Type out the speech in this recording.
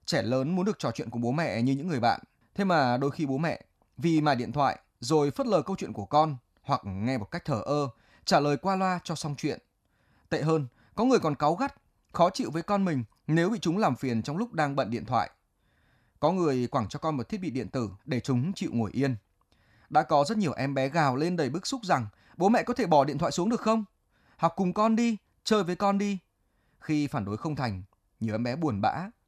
trẻ lớn muốn được trò chuyện cùng bố mẹ như những người bạn thế mà đôi khi bố mẹ vì mà điện thoại rồi phớt lờ câu chuyện của con hoặc nghe một cách thờ ơ trả lời qua loa cho xong chuyện tệ hơn có người còn cáu gắt khó chịu với con mình nếu bị chúng làm phiền trong lúc đang bận điện thoại có người quẳng cho con một thiết bị điện tử để chúng chịu ngồi yên đã có rất nhiều em bé gào lên đầy bức xúc rằng bố mẹ có thể bỏ điện thoại xuống được không? Học cùng con đi, chơi với con đi. Khi phản đối không thành, nhiều em bé buồn bã,